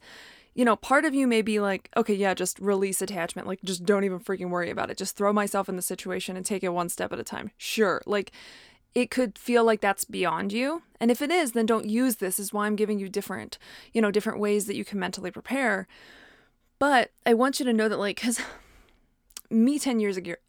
you know, part of you may be like, okay, yeah, just release attachment, like just don't even freaking worry about it. Just throw myself in the situation and take it one step at a time. Sure, like it could feel like that's beyond you, and if it is, then don't use this. this is why I'm giving you different, you know, different ways that you can mentally prepare. But I want you to know that, like, cause me ten years a